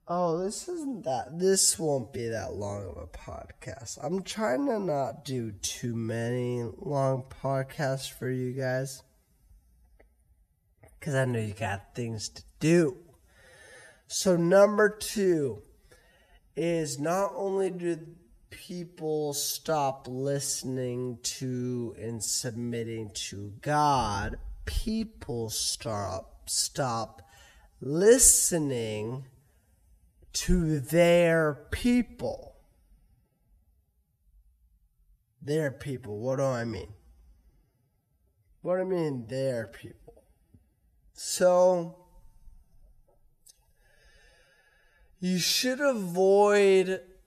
Oh, this isn't that this won't be that long of a podcast. I'm trying to not do too many long podcasts for you guys because I know you got things to do. So number 2 is not only do people stop listening to and submitting to God, people stop stop listening to their people. Their people. What do I mean? What do I mean their people? So you should avoid